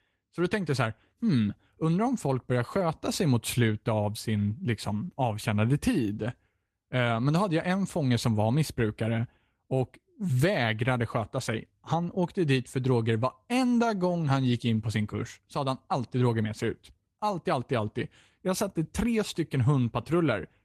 Så då tänkte jag så här, hmm, undrar om folk börjar sköta sig mot slutet av sin liksom avkännade tid? Men då hade jag en fånge som var missbrukare och vägrade sköta sig. Han åkte dit för droger varenda gång han gick in på sin kurs så hade han alltid droger med sig ut. Alltid, alltid, alltid. Jag satte tre stycken hundpatruller